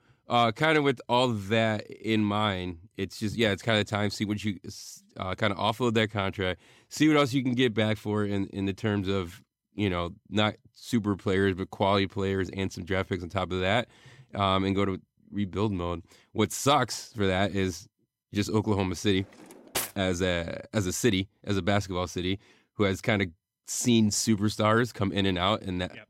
uh, kind of with all of that in mind, it's just, yeah, it's kind of time to see what you uh, kind of offload that contract, see what else you can get back for in, in the terms of, you know, not super players, but quality players and some draft picks on top of that, um, and go to rebuild mode. What sucks for that is just Oklahoma City. Yeah. as a as a city as a basketball city who has kind of seen superstars come in and out and that yep.